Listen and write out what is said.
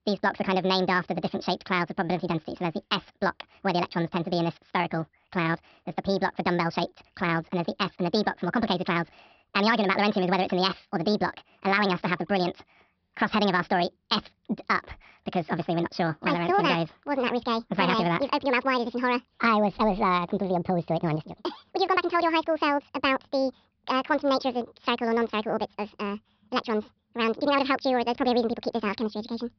These blocks are kind of named after the different shaped clouds of probability density. So there's the S block where the electrons tend to be in this spherical cloud. There's the P block for dumbbell-shaped clouds. And there's the F and the D block for more complicated clouds. And the argument about Laurentium is whether it's in the F or the D block, allowing us to have the brilliant cross-heading of our story F up because obviously we're not sure what the that. was wasn't that risque i was, I was very happy a. with that you've opened your mouth wide as if in horror i was I was uh, completely opposed to it no i'm just joking would you have gone back and told your high school selves about the uh, quantum nature of the spherical or non-spherical orbits of uh, electrons around do you think that would have helped you or is there probably a reason people keep this out of chemistry education